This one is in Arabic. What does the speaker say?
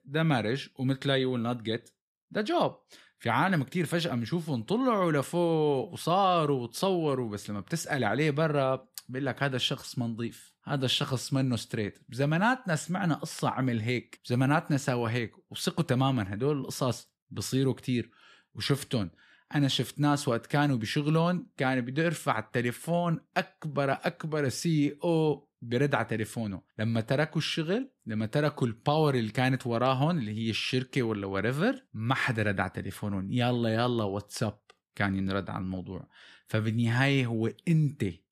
ذا مارج ومثلها يو ويل نوت ذا جوب في عالم كتير فجاه بنشوفهم طلعوا لفوق وصاروا وتصوروا بس لما بتسال عليه برا بيقول لك هذا الشخص منظيف هذا الشخص منه ستريت بزماناتنا سمعنا قصه عمل هيك بزماناتنا سوا هيك وثقوا تماما هدول القصص بصيروا كتير وشفتهم انا شفت ناس وقت كانوا بشغلهم كان بده يرفع التليفون اكبر اكبر سي او برد على تليفونه لما تركوا الشغل لما تركوا الباور اللي كانت وراهم اللي هي الشركه ولا وريفر ما حدا رد على تليفونهم يلا يلا واتساب كان ينرد على الموضوع فبالنهاية هو أنت